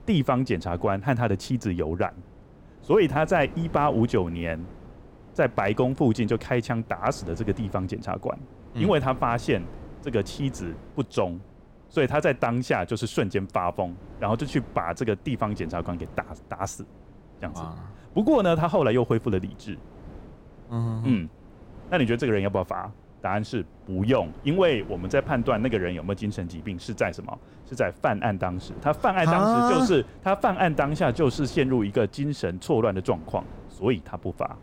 地方检察官和他的妻子有染，所以他在一八五九年在白宫附近就开枪打死了这个地方检察官，因为他发现这个妻子不忠，所以他在当下就是瞬间发疯，然后就去把这个地方检察官给打打死，这样子。不过呢，他后来又恢复了理智。嗯嗯，那你觉得这个人要不要罚？答案是不用，因为我们在判断那个人有没有精神疾病是在什么？是在犯案当时，他犯案当时就是、啊、他犯案当下就是陷入一个精神错乱的状况，所以他不罚